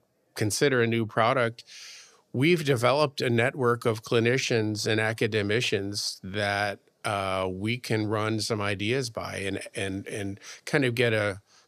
consider a new product, we've developed a network of clinicians and academicians that uh, we can run some ideas by and, and, and kind of get a